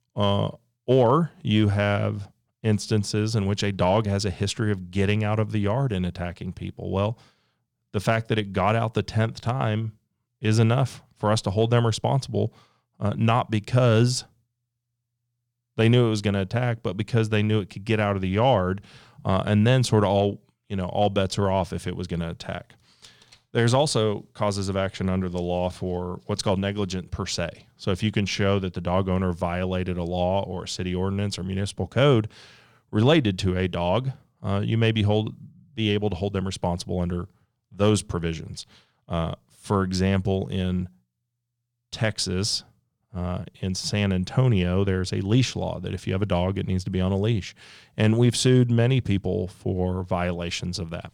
uh, or you have instances in which a dog has a history of getting out of the yard and attacking people. Well, the fact that it got out the tenth time is enough for us to hold them responsible, uh, not because they knew it was going to attack, but because they knew it could get out of the yard, uh, and then sort of all you know all bets are off if it was going to attack. There's also causes of action under the law for what's called negligent per se. So, if you can show that the dog owner violated a law or a city ordinance or municipal code related to a dog, uh, you may be, hold, be able to hold them responsible under those provisions. Uh, for example, in Texas, uh, in San Antonio, there's a leash law that if you have a dog, it needs to be on a leash. And we've sued many people for violations of that.